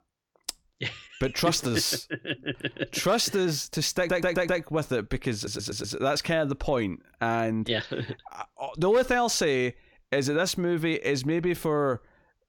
But trust us. trust us to stick with it because that's kinda of the point. And yeah. I, the only thing I'll say is that this movie is maybe for